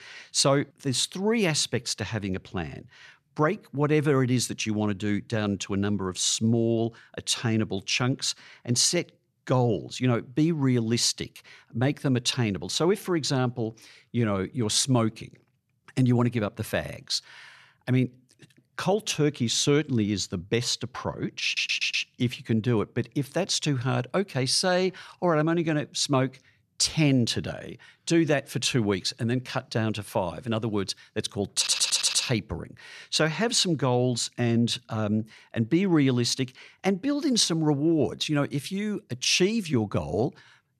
So there's three aspects to having a plan: break whatever it is that you want to do down to a number of small attainable chunks, and set goals you know be realistic make them attainable so if for example you know you're smoking and you want to give up the fags i mean cold turkey certainly is the best approach if you can do it but if that's too hard okay say all right i'm only going to smoke Ten today, do that for two weeks, and then cut down to five. In other words, that's called tapering. So have some goals and um, and be realistic, and build in some rewards. You know, if you achieve your goal,